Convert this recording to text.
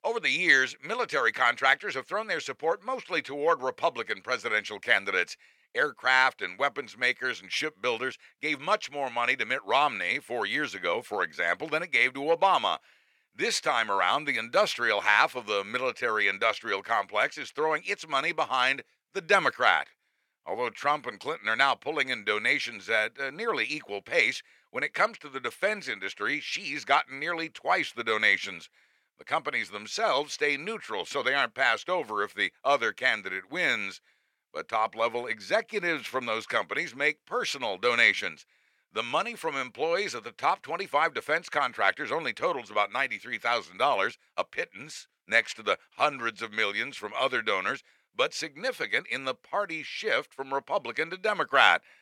Over the years, military contractors have thrown their support mostly toward Republican presidential candidates. Aircraft and weapons makers and shipbuilders gave much more money to Mitt Romney four years ago, for example, than it gave to Obama. This time around, the industrial half of the military industrial complex is throwing its money behind the Democrat. Although Trump and Clinton are now pulling in donations at a nearly equal pace, when it comes to the defense industry, she's gotten nearly twice the donations. The companies themselves stay neutral, so they aren't passed over if the other candidate wins. But top level executives from those companies make personal donations. The money from employees of the top twenty five defense contractors only totals about ninety-three thousand dollars, a pittance next to the hundreds of millions from other donors, but significant in the party shift from Republican to Democrat.